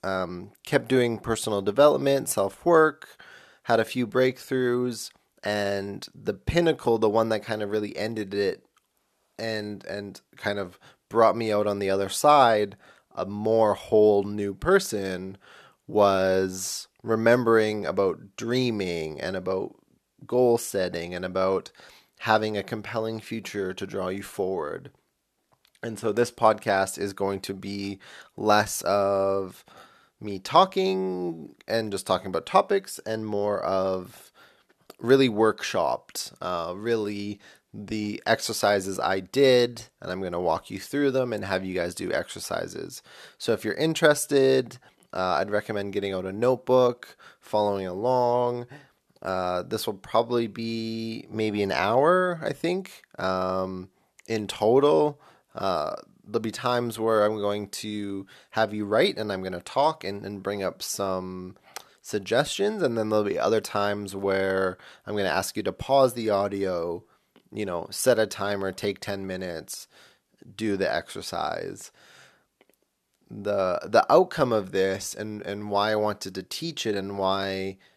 um, kept doing personal development, self work, had a few breakthroughs, and the pinnacle, the one that kind of really ended it, and and kind of brought me out on the other side, a more whole new person, was remembering about dreaming and about goal setting and about having a compelling future to draw you forward. And so, this podcast is going to be less of me talking and just talking about topics and more of really workshopped, uh, really the exercises I did. And I'm going to walk you through them and have you guys do exercises. So, if you're interested, uh, I'd recommend getting out a notebook, following along. Uh, this will probably be maybe an hour, I think, um, in total. Uh, there'll be times where I'm going to have you write, and I'm going to talk and, and bring up some suggestions, and then there'll be other times where I'm going to ask you to pause the audio, you know, set a timer, take ten minutes, do the exercise. the The outcome of this, and and why I wanted to teach it, and why